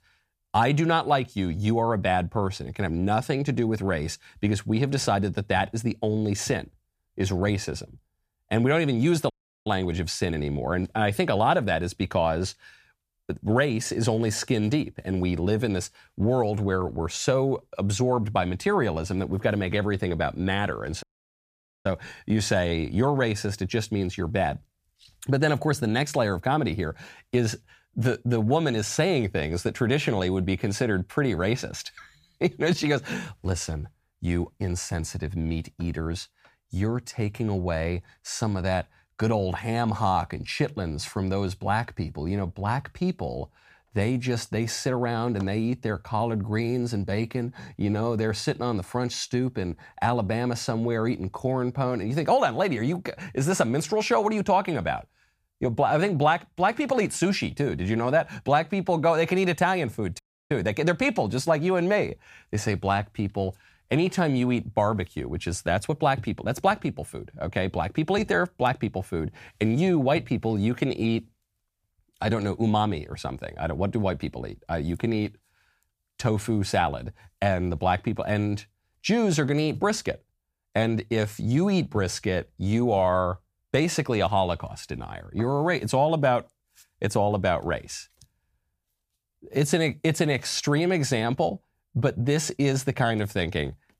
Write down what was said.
I do not like you, you are a bad person. It can have nothing to do with race because we have decided that that is the only sin, is racism. And we don't even use the language of sin anymore. And I think a lot of that is because race is only skin deep. And we live in this world where we're so absorbed by materialism that we've got to make everything about matter. And so you say, you're racist, it just means you're bad. But then, of course, the next layer of comedy here is the, the woman is saying things that traditionally would be considered pretty racist. you know, she goes, listen, you insensitive meat eaters, you're taking away some of that good old ham hock and chitlins from those black people you know black people they just they sit around and they eat their collard greens and bacon you know they're sitting on the front stoop in alabama somewhere eating corn pone and you think hold on lady are you, is this a minstrel show what are you talking about you know, i think black black people eat sushi too did you know that black people go they can eat italian food too they can, they're people just like you and me they say black people Anytime you eat barbecue, which is that's what black people that's black people food. Okay, black people eat their black people food, and you white people you can eat I don't know umami or something. I don't what do white people eat. Uh, you can eat tofu salad, and the black people and Jews are going to eat brisket. And if you eat brisket, you are basically a Holocaust denier. You're a race. it's all about it's all about race. It's an it's an extreme example, but this is the kind of thinking.